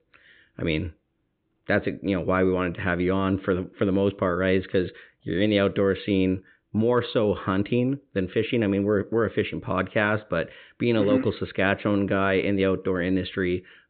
i mean that's a, you know why we wanted to have you on for the for the most part right is because you're in the outdoor scene more so hunting than fishing i mean we're, we're a fishing podcast but being a mm-hmm. local saskatchewan guy in the outdoor industry